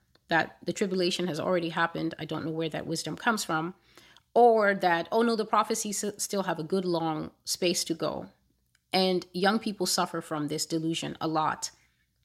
that the tribulation has already happened, I don't know where that wisdom comes from, or that, oh no, the prophecies still have a good long space to go. And young people suffer from this delusion a lot